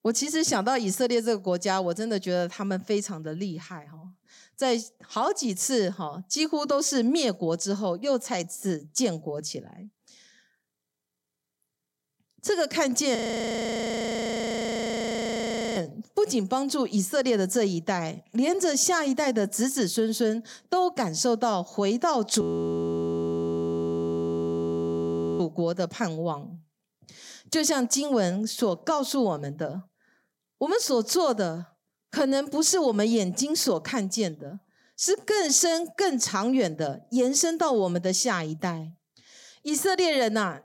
我其实想到以色列这个国家，我真的觉得他们非常的厉害哈，在好几次哈，几乎都是灭国之后，又再次建国起来。这个看见不仅帮助以色列的这一代，连着下一代的子子孙孙都感受到回到祖国的盼望。就像经文所告诉我们的，我们所做的可能不是我们眼睛所看见的。是更深、更长远的延伸到我们的下一代。以色列人呐、啊